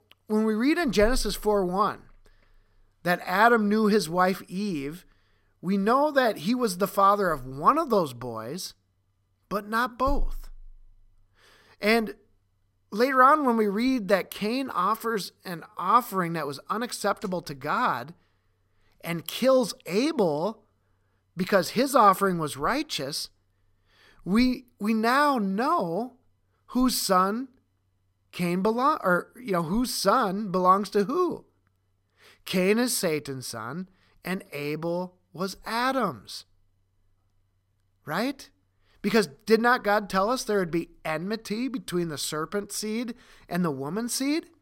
when we read in Genesis four one that Adam knew his wife Eve, we know that he was the father of one of those boys, but not both. And later on when we read that Cain offers an offering that was unacceptable to God and kills Abel because his offering was righteous, we, we now know whose son Cain belo- or you know whose son belongs to who. Cain is Satan's son, and Abel was Adam's. Right? Because did not God tell us there would be enmity between the serpent seed and the woman seed?